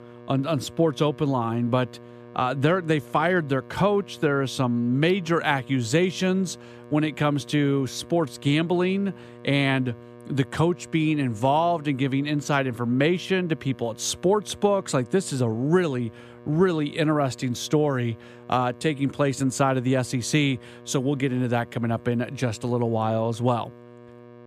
on, on Sports Open Line, but uh, they fired their coach. There are some major accusations when it comes to sports gambling and the coach being involved and in giving inside information to people at sports books, like this is a really, really interesting story uh, taking place inside of the SEC. so we'll get into that coming up in just a little while as well.